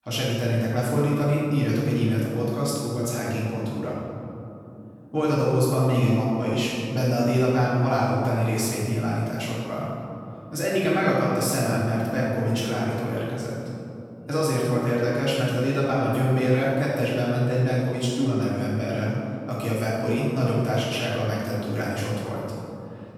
Ha segítenétek lefordítani, írjatok egy e-mailt a podcast ra volt a dobozban még egy mappa is, benne a dédapám halála utáni részvétnyilvánításokkal. Az egyike megakadt a szemem, mert Benkovics Kláritól érkezett. Ez azért volt érdekes, mert a dédapám a gyömbérre kettesben ment egy Benkovics Gyula nevű emberrel, aki a Vepori nagyobb társasággal megtett túrán is ott volt.